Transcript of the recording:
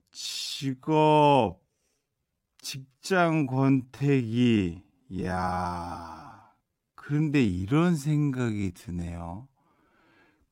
직업, 직장 권태기. 야 그런데 이런 생각이 드네요.